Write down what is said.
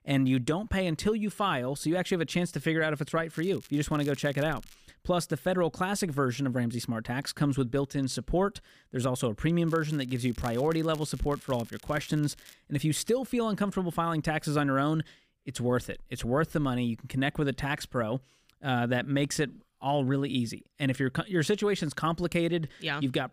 And you don't pay until you file, so you actually have a chance to figure out if it's right for you. If you just want to go check it out. Plus, the federal classic version of Ramsey Smart Tax comes with built in support. There's also a premium version that gives you priority level support for all of your questions. And if you still feel uncomfortable filing taxes on your own, it's worth it. It's worth the money. You can connect with a tax pro uh, that makes it. All really easy. And if you're co- your situation's complicated, yeah. you've got